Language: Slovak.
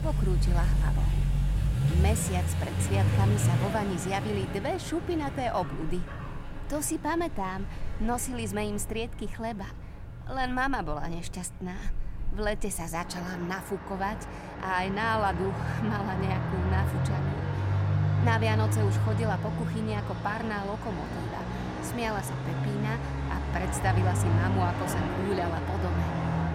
Pokrútila hlavou. Mesiac pred sviatkami sa vo vani zjavili dve šupinaté oblúdy. To si pamätám, nosili sme im striedky chleba. Len mama bola nešťastná, v lete sa začala nafúkovať a aj náladu mala nejakú nafúčanú. Na Vianoce už chodila po kuchyni ako parná lokomotíva. Smiala sa Pepína a predstavila si mamu, ako sa gúľala po dome.